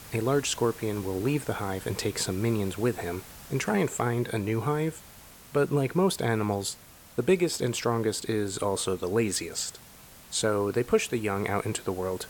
a large scorpion will leave the hive and take some minions with him and try and find a new hive, but like most animals, the biggest and strongest is also the laziest, so they push the young out into the world